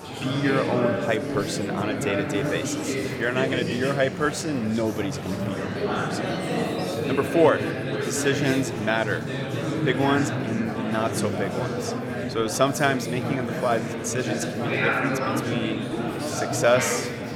Be your own hype person on a day to day basis. If you're not gonna be your hype person, nobody's gonna be your hype person. Number four, decisions matter big ones and the not so big ones. So sometimes making on the fly decisions can be the difference between success